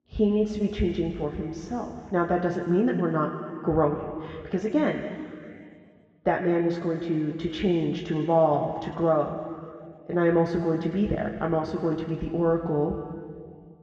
He needs to be changing for himself. Now that doesn't mean that we're not growing, because again, that man is going to, to change, to evolve, to grow. And I am also going to be there. I'm also going to be the oracle,